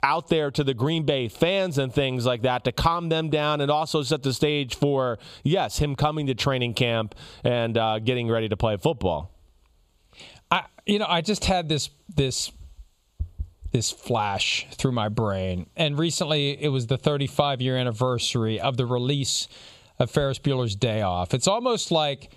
out there to the green bay fans and things like that to calm them down and also set the stage for yes him coming to training camp and uh, getting ready to play football i you know i just had this this this flash through my brain, and recently it was the 35-year anniversary of the release of Ferris Bueller's Day Off. It's almost like